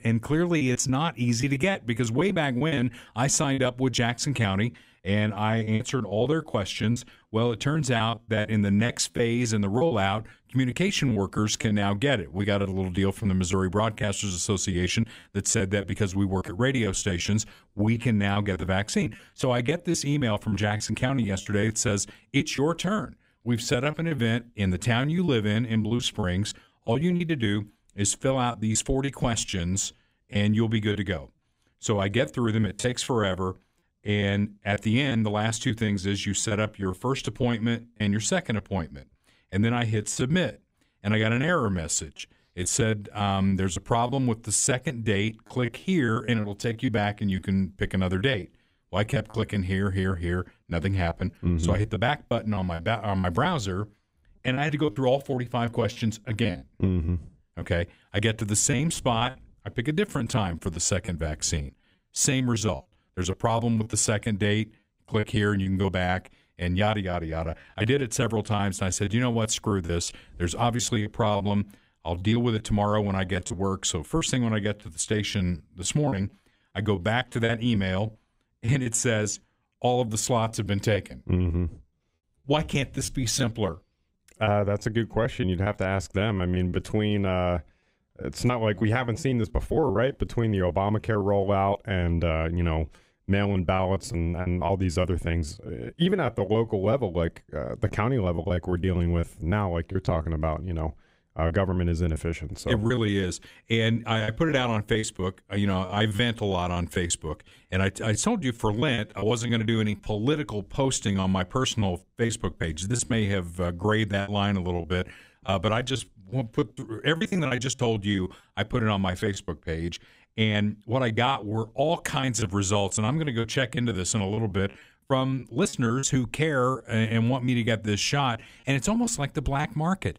And clearly, it's not easy to get because way back when I signed up with Jackson County and I answered all their questions. Well, it turns out that in the next phase in the rollout, communication workers can now get it. We got a little deal from the Missouri Broadcasters Association that said that because we work at radio stations, we can now get the vaccine. So I get this email from Jackson County yesterday that says, It's your turn. We've set up an event in the town you live in, in Blue Springs. All you need to do. Is fill out these forty questions and you'll be good to go. So I get through them. It takes forever. And at the end, the last two things is you set up your first appointment and your second appointment. And then I hit submit and I got an error message. It said um, there's a problem with the second date. Click here and it'll take you back and you can pick another date. Well, I kept clicking here, here, here. Nothing happened. Mm-hmm. So I hit the back button on my ba- on my browser and I had to go through all forty five questions again. Mm-hmm Okay. I get to the same spot. I pick a different time for the second vaccine. Same result. There's a problem with the second date. Click here and you can go back and yada, yada, yada. I did it several times and I said, you know what? Screw this. There's obviously a problem. I'll deal with it tomorrow when I get to work. So, first thing when I get to the station this morning, I go back to that email and it says all of the slots have been taken. Mm-hmm. Why can't this be simpler? Uh, that's a good question. You'd have to ask them. I mean, between, uh, it's not like we haven't seen this before, right? Between the Obamacare rollout and, uh, you know, mail in ballots and, and all these other things, even at the local level, like uh, the county level, like we're dealing with now, like you're talking about, you know. Our government is inefficient so. it really is and I, I put it out on facebook uh, you know i vent a lot on facebook and i, I told you for lent i wasn't going to do any political posting on my personal facebook page this may have uh, grayed that line a little bit uh, but i just won't put through everything that i just told you i put it on my facebook page and what I got were all kinds of results. And I'm going to go check into this in a little bit from listeners who care and want me to get this shot. And it's almost like the black market.